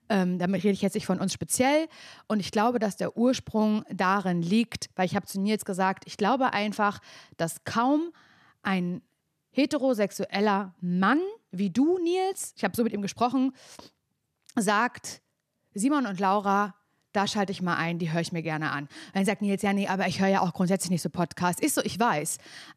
damit rede ich jetzt nicht von uns speziell. Und ich glaube, dass der Ursprung darin liegt, weil ich habe zu mir jetzt gesagt, ich glaube einfach, dass kaum ein heterosexueller Mann wie du, Nils, ich habe so mit ihm gesprochen, sagt: Simon und Laura, da schalte ich mal ein, die höre ich mir gerne an. Und dann sagt Nils: Ja, nee, aber ich höre ja auch grundsätzlich nicht so Podcasts. Ist so, ich weiß.